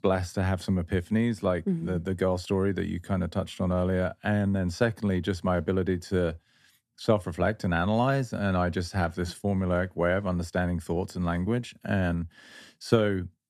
blessed to have some epiphanies, like mm-hmm. the the girl story that you kind of touched on earlier, and then secondly, just my ability to self reflect and analyze. And I just have this formulaic way of understanding thoughts and language. And so,